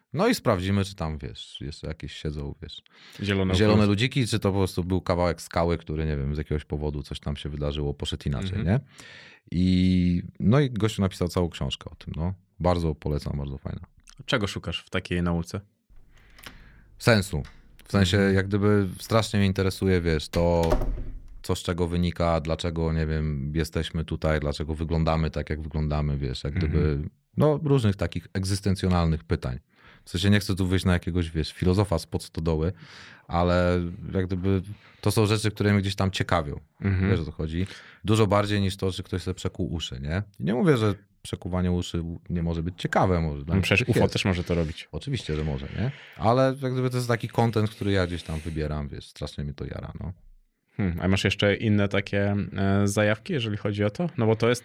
No i sprawdzimy, czy tam, wiesz, jest jakieś siedzą, wiesz, zielone, zielone ludziki, czy to po prostu był kawałek skały, który, nie wiem, z jakiegoś powodu coś tam się wydarzyło, poszedł inaczej, mm-hmm. nie? I, no i gościu napisał całą książkę o tym, no. Bardzo polecam, bardzo fajna. Czego szukasz w takiej nauce? Sensu. W sensie, mm-hmm. jak gdyby, strasznie mnie interesuje, wiesz, to, co z czego wynika, dlaczego, nie wiem, jesteśmy tutaj, dlaczego wyglądamy tak, jak wyglądamy, wiesz, jak mm-hmm. gdyby, no, różnych takich egzystencjonalnych pytań. W sensie nie chcę tu wyjść na jakiegoś, wiesz, filozofa z podstodoły, ale jak gdyby to są rzeczy, które mnie gdzieś tam ciekawią. Mm-hmm. wiesz o co chodzi? Dużo bardziej niż to, że ktoś sobie przekuł uszy. Nie? I nie mówię, że przekuwanie uszy nie może być ciekawe. Może Przecież dla UFO jest. też może to robić. Oczywiście, że może nie. Ale jak gdyby to jest taki content, który ja gdzieś tam wybieram, więc strasznie mi to jarano. Hmm, a masz jeszcze inne takie zajawki, jeżeli chodzi o to? No bo to jest